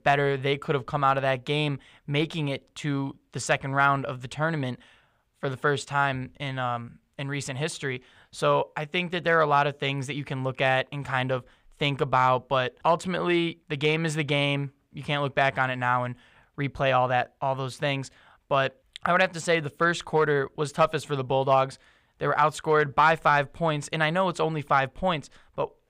better, they could have come out of that game making it to the second round of the tournament for the first time in um in recent history. So I think that there are a lot of things that you can look at and kind of think about, but ultimately the game is the game. You can't look back on it now and replay all that all those things. But I would have to say the first quarter was toughest for the Bulldogs. They were outscored by 5 points, and I know it's only 5 points, but